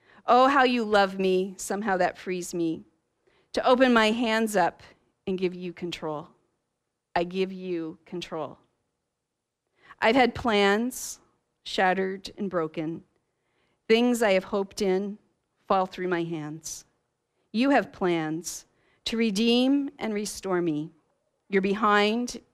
oh how you love me somehow that frees me to open my hands up and give you control. I give you control. I've had plans shattered and broken. Things I have hoped in fall through my hands. You have plans to redeem and restore me. You're behind